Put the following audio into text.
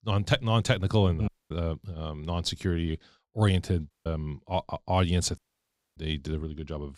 non-tec- non technical and uh, uh, um, non security oriented um, o- audience. I they did a really good job of,